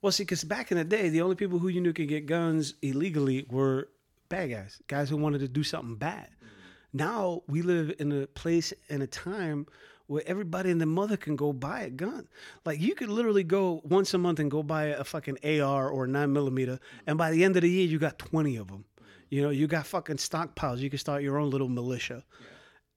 Well, see, because back in the day, the only people who you knew could get guns illegally were bad guys, guys who wanted to do something bad. Now we live in a place and a time where everybody and their mother can go buy a gun. Like you could literally go once a month and go buy a fucking AR or a nine millimeter, and by the end of the year, you got twenty of them. You know, you got fucking stockpiles. You can start your own little militia